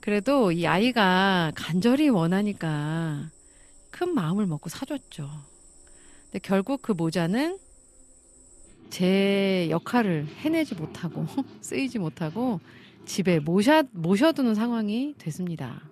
그래도 이 아이가 간절히 원하니까 큰 마음을 먹고 사줬죠. 근데 결국 그 모자는 제 역할을 해내지 못하고 쓰이지 못하고 집에 모셔, 모셔두는 상황이 됐습니다.